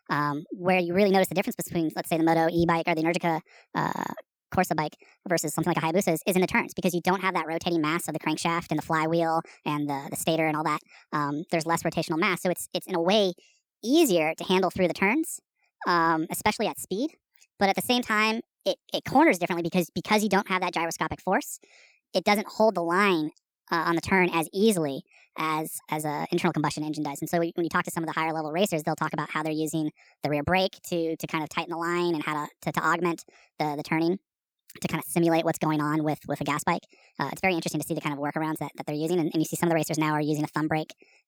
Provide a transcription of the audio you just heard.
Um, where you really notice the difference between, let's say, the Moto e bike or the Energica uh, Corsa bike versus something like a Hayabusa is, is in the turns because you don't have that rotating mass of the crankshaft and the flywheel and the, the stator and all that. Um, there's less rotational mass, so it's it's in a way easier to handle through the turns, um, especially at speed. But at the same time. It corners differently because because you don't have that gyroscopic force. It doesn't hold the line uh, on the turn as easily as as a internal combustion engine does. And so we, when you talk to some of the higher level racers, they'll talk about how they're using the rear brake to to kind of tighten the line and how to to, to augment the the turning to kind of simulate what's going on with with a gas bike. Uh, it's very interesting to see the kind of workarounds that that they're using, and, and you see some of the racers now are using a thumb brake,